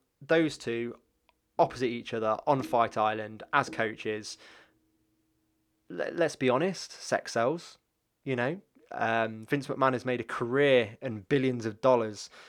Those two opposite each other on Fight Island as coaches L- let's be honest sex sells you know um, Vince McMahon has made a career and billions of dollars